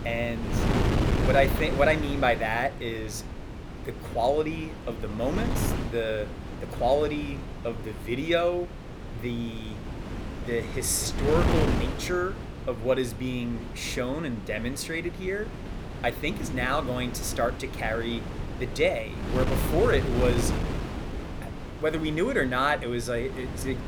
and what i think what i mean by that is the quality of the moments the, the quality of the video the, the historical nature of what is being shown and demonstrated here i think is now going to start to carry the day where before it was whether we knew it or not it was like it